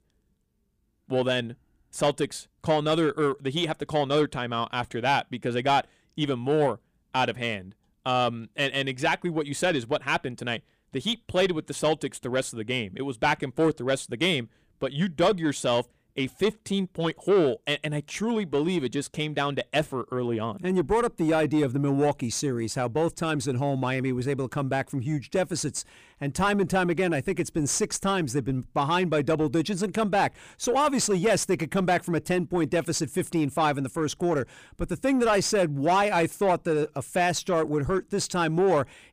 Well then, Celtics call another or the Heat have to call another timeout after that because they got even more out of hand. Um and and exactly what you said is what happened tonight. The Heat played with the Celtics the rest of the game. It was back and forth the rest of the game, but you dug yourself a 15 point hole, and, and I truly believe it just came down to effort early on. And you brought up the idea of the Milwaukee series, how both times at home, Miami was able to come back from huge deficits. And time and time again, I think it's been six times they've been behind by double digits and come back. So obviously, yes, they could come back from a 10 point deficit, 15 5 in the first quarter. But the thing that I said why I thought that a fast start would hurt this time more